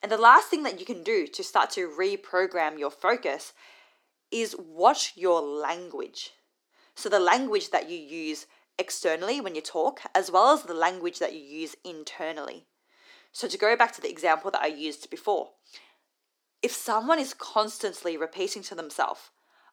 And the last thing that you can do to start to reprogram your focus is watch your language. So, the language that you use externally when you talk, as well as the language that you use internally. So, to go back to the example that I used before. If someone is constantly repeating to